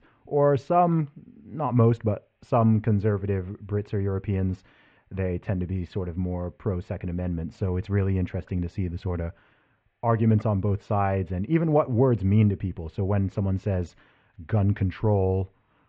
or some not most but some conservative Brits or Europeans they tend to be sort of more pro Second Amendment so it's really interesting to see the sort of arguments on both sides and even what words mean to people so when someone says gun control